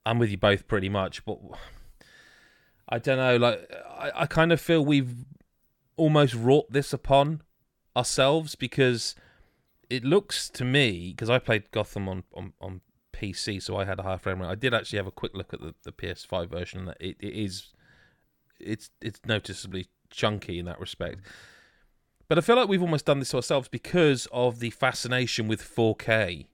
I'm with you both pretty much, but I don't know. Like I, I kind of feel we've almost wrought this upon ourselves because it looks to me because I played Gotham on, on, on PC so I had a higher frame rate. I did actually have a quick look at the, the PS5 version and that it, it is it's it's noticeably chunky in that respect. But I feel like we've almost done this ourselves because of the fascination with 4K.